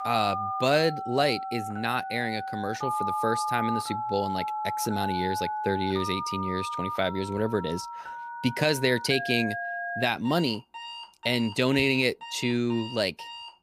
uh bud light is not airing a commercial for the first time in the super bowl in like x amount of years like 30 years 18 years 25 years whatever it is because they're taking that money and donating it to like